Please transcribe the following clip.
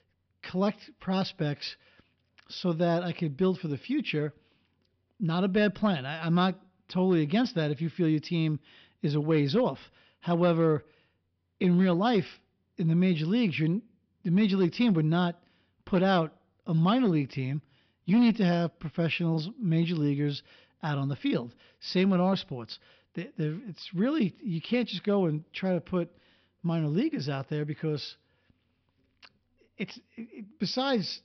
collect prospects, so that I could build for the future. Not a bad plan. I, I'm not. Totally against that if you feel your team is a ways off. However, in real life, in the major leagues, you're, the major league team would not put out a minor league team. You need to have professionals, major leaguers out on the field. Same with our sports. It's really, you can't just go and try to put minor leaguers out there because it's besides